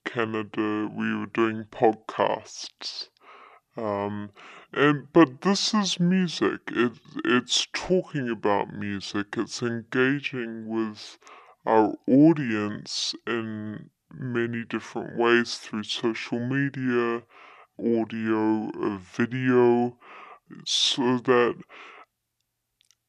Canada. We were doing podcasts, um, and but this is music. It, it's talking about music. It's engaging with our audience in many different ways through social media, audio, or video, so that